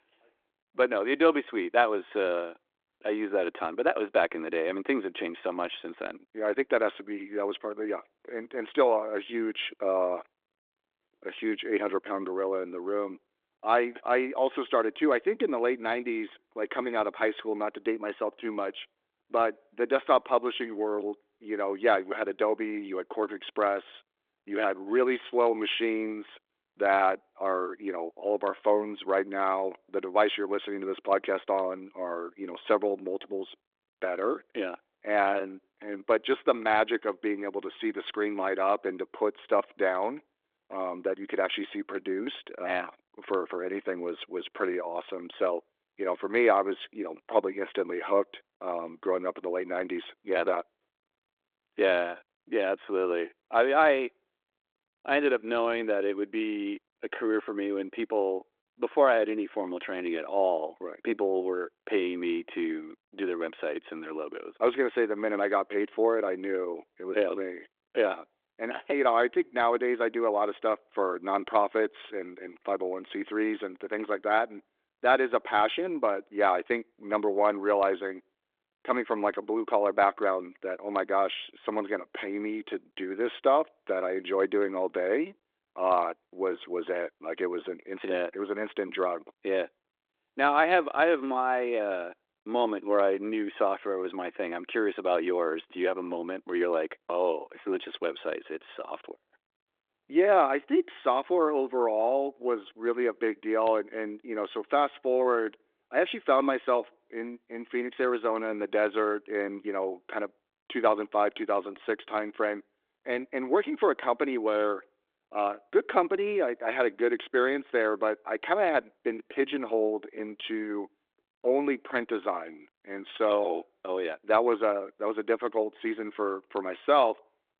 But no, the Adobe Suite, that was uh, I used that a ton. But that was back in the day. I mean, things have changed so much since then. Yeah, I think that has to be that was part of the yeah. And and still a huge uh, a huge eight hundred pound gorilla in the room. I I also started too, I think in the late nineties, like coming out of high school, not to date myself too much. But the desktop publishing world, you know, yeah, you had Adobe, you had Quark Express, you had really slow machines that are, you know, all of our phones right now, the device you're listening to this podcast on, are, you know, several multiples better. Yeah. And yeah. and but just the magic of being able to see the screen light up and to put stuff down um, that you could actually see produced uh, yeah. for for anything was was pretty awesome. So you know, for me, I was you know probably instantly hooked. Um, growing up in the late '90s, yeah, that, yeah, yeah, absolutely. I, I, I ended up knowing that it would be a career for me when people, before I had any formal training at all, right. people were paying me to do their websites and their logos. I was gonna say the minute I got paid for it, I knew it was yeah. For me. Yeah, and hey, you know, I think nowadays I do a lot of stuff for nonprofits and and five hundred one c threes and the things like that, and that is a passion. But yeah, I think number one, realizing. Coming from like a blue collar background that, oh my gosh, someone's gonna pay me to do this stuff that I enjoy doing all day, uh, was was it like it was an instant yeah. it was an instant drug. Yeah. Now I have I have my uh, moment where I knew software was my thing. I'm curious about yours. Do you have a moment where you're like, oh, it's not just websites, it's software? Yeah, I think software overall was really a big deal. And and, you know, so fast forward. I actually found myself in, in Phoenix, Arizona, in the desert, in you know, kind of two thousand five, two thousand six timeframe, and and working for a company where uh, good company. I, I had a good experience there, but I kind of had been pigeonholed into only print design, and so oh, oh yeah, that was a that was a difficult season for for myself.